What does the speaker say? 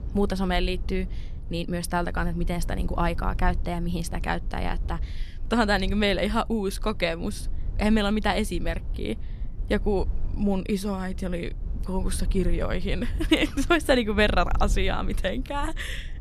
muuta someen liittyy, niin myös tältä kantilta, että miten sitä niin kuin aikaa käyttää ja mihin sitä käyttää. Ja että, on niin meille ihan uusi kokemus. Eihän meillä ole mitään esimerkkiä. Joku mun isoäiti oli Koukusta kirjoihin. se toista niin verran asiaa mitenkään.